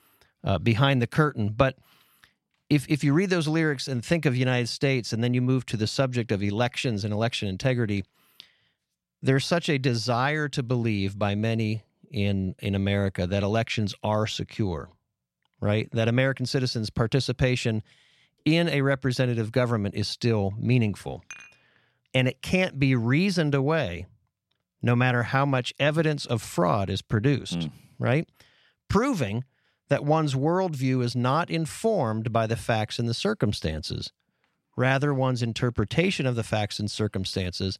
uh, behind the curtain, but. If, if you read those lyrics and think of the United States, and then you move to the subject of elections and election integrity, there's such a desire to believe by many in, in America that elections are secure, right? That American citizens' participation in a representative government is still meaningful. And it can't be reasoned away no matter how much evidence of fraud is produced, mm. right? Proving that one's worldview is not informed by the facts and the circumstances. Rather, one's interpretation of the facts and circumstances